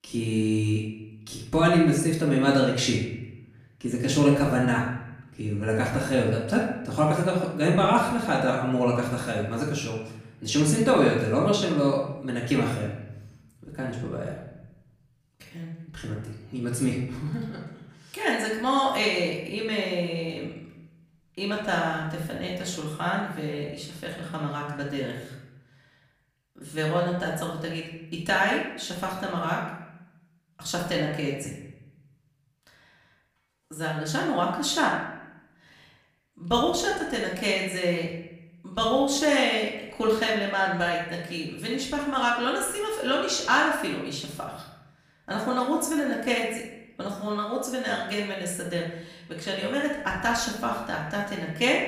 כי... כי פה אני מוסיף את המימד הרגשי. כי זה קשור לכוונה. כאילו, ולקחת אחריות. בסדר? אתה, אתה, אתה יכול לקחת גם אם ברח לך, אתה אמור לקחת אחריות. מה זה קשור? אנשים עושים טעויות, זה לא אומר שהם לא מנקים אחריהם. וכאן יש פה בעיה. כן. מבחינתי, עם עצמי. כן, זה כמו אה, אם, אה, אם אתה תפנה את השולחן ויישפך לך מרק בדרך, ורונה תעצור ותגיד, איתי, שפכת מרק, עכשיו תנקה את זה. זו הרגשה נורא קשה. ברור שאתה תנקה את זה, ברור שכולכם למען בית נקי, ונשפך מרק, לא, נשים אפ... לא נשאל אפילו מי שפך. אנחנו נרוץ וננקה את זה, אנחנו נרוץ ונארגן ונסדר. וכשאני אומרת, אתה שפכת, אתה תנקה,